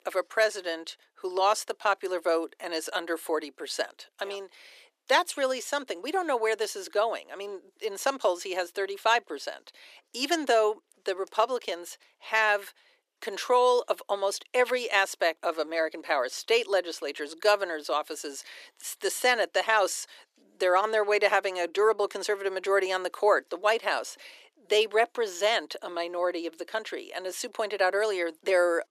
of a president who lost the popular vote and is under 40%. I yeah. mean, that's really something. We don't know where this is going. I mean, in some polls, he has 35%. Even though the Republicans have. Control of almost every aspect of American power. State legislatures, governor's offices, the Senate, the House, they're on their way to having a durable conservative majority on the court, the White House. They represent a minority of the country. And as Sue pointed out earlier, their